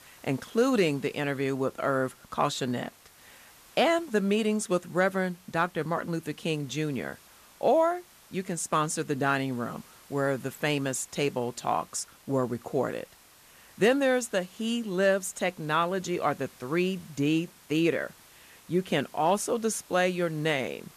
including the interview with Irv Cauchonet and the meetings with Reverend Dr. Martin Luther King Jr. Or you can sponsor the dining room where the famous table talks were recorded. Then there's the He Lives Technology or the 3D Theater. You can also display your name